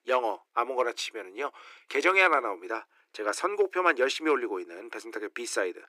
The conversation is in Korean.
영어 아무거나 치면은요. 계정에 하나 나옵니다. 제가 선곡표만 열심히 올리고 있는 배송탁의 비사이드